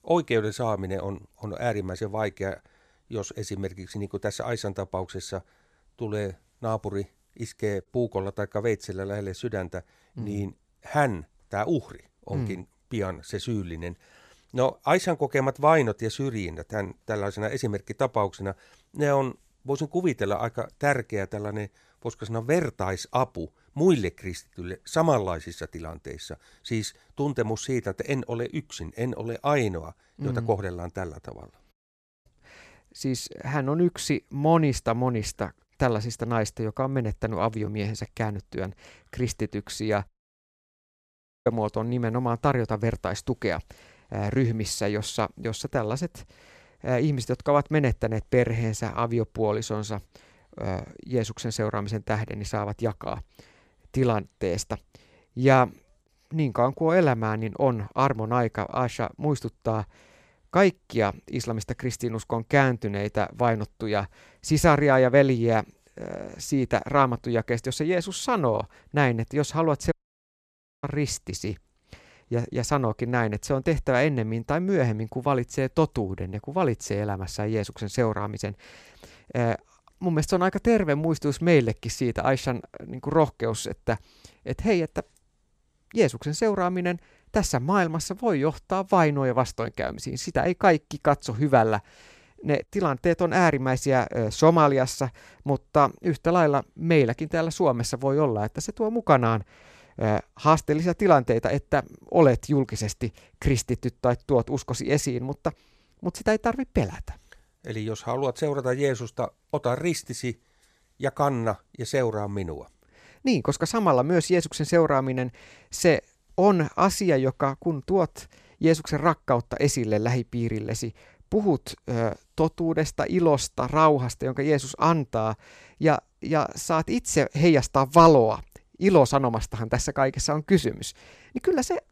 Oikeuden saaminen on, on äärimmäisen vaikea, jos esimerkiksi niin kuin tässä Aisan tapauksessa tulee naapuri iskee puukolla tai veitsellä lähelle sydäntä, mm. niin hän, tämä uhri, onkin mm. pian se syyllinen. No, Aisan kokemat vainot ja syrjintä tällaisena esimerkkitapauksena, ne on, voisin kuvitella aika tärkeä tällainen, koska se on vertaisapu. Muille kristityille samanlaisissa tilanteissa, siis tuntemus siitä, että en ole yksin, en ole ainoa, jota mm. kohdellaan tällä tavalla. siis hän on yksi monista monista tällaisista naista, joka on menettänyt aviomiehensä käännyttyään kristityksi. Ja työmuoto on nimenomaan tarjota vertaistukea äh, ryhmissä, jossa, jossa tällaiset äh, ihmiset, jotka ovat menettäneet perheensä, aviopuolisonsa äh, Jeesuksen seuraamisen tähden, niin saavat jakaa tilanteesta. Ja niin kauan kuin on elämää, niin on armon aika. Asha muistuttaa kaikkia islamista kristinuskon kääntyneitä vainottuja sisaria ja veljiä siitä raamattujakeesta, jossa Jeesus sanoo näin, että jos haluat seurata ristisi. Ja, ja sanookin näin, että se on tehtävä ennemmin tai myöhemmin, kun valitsee totuuden ja kun valitsee elämässä Jeesuksen seuraamisen. Mun mielestä se on aika terve muistutus meillekin siitä Aishan niin kuin rohkeus, että, että hei, että Jeesuksen seuraaminen tässä maailmassa voi johtaa vainoja vastoinkäymisiin. Sitä ei kaikki katso hyvällä. Ne tilanteet on äärimmäisiä Somaliassa, mutta yhtä lailla meilläkin täällä Suomessa voi olla, että se tuo mukanaan haasteellisia tilanteita, että olet julkisesti kristitty tai tuot uskosi esiin, mutta, mutta sitä ei tarvitse pelätä. Eli jos haluat seurata Jeesusta, ota ristisi ja kanna ja seuraa minua. Niin, koska samalla myös Jeesuksen seuraaminen, se on asia, joka kun tuot Jeesuksen rakkautta esille lähipiirillesi, puhut ö, totuudesta, ilosta, rauhasta, jonka Jeesus antaa, ja, ja saat itse heijastaa valoa. Ilosanomastahan tässä kaikessa on kysymys. Niin kyllä se